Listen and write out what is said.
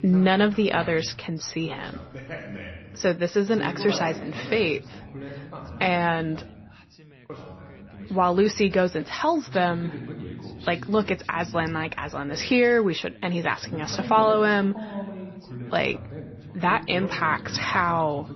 None of the others can see him. So this is an exercise in faith. And while Lucy goes and tells them, like, look, it's Aslan. Like Aslan is here. We should, and he's asking us to follow him. Like that impacts how